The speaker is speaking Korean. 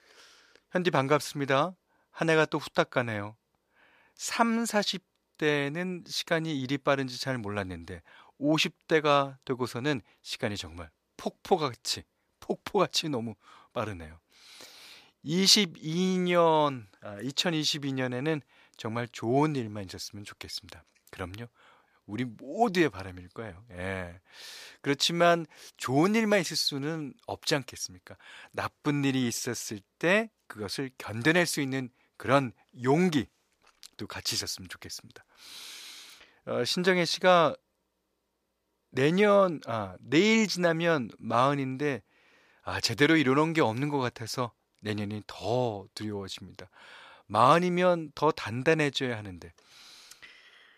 현디 반갑습니다. 한 해가 또 후딱 가네요. 3, 40대는 시간이 일이 빠른지 잘 몰랐는데, 50대가 되고서는 시간이 정말 폭포같이 폭포같이 너무 빠르네요. 22년, 2022년에는 정말 좋은 일만 있었으면 좋겠습니다. 그럼요, 우리 모두의 바람일 거예요. 예. 그렇지만 좋은 일만 있을 수는 없지 않겠습니까? 나쁜 일이 있었을 때 그것을 견뎌낼 수 있는 그런 용기도 같이 있었으면 좋겠습니다. 어, 신정혜 씨가 내년, 아, 내일 지나면 마흔인데. 아, 제대로 이뤄놓은 게 없는 것 같아서 내년이 더 두려워집니다. 마흔이면 더 단단해져야 하는데.